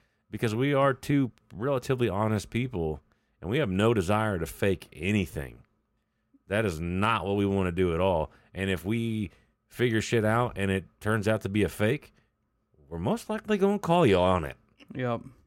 Because we are two relatively honest people and we have no desire to fake anything. That is not what we want to do at all. And if we figure shit out and it turns out to be a fake, we're most likely going to call you on it. Yep. You